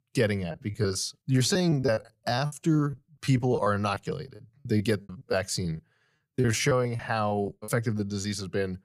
getting at because you're saying that after people are inoculated they get the vaccine they're showing how effective the disease has been